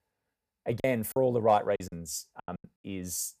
again for all the right reasons um, is